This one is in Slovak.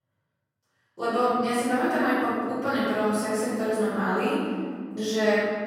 Lebo ja si pamätám aj po úplne prvom sexe, ktorý sme mali, že